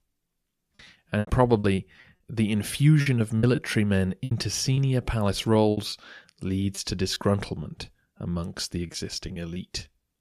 and probably the infusion of military men into senior palace roles leads to disgruntlement. Amongst the existing elite,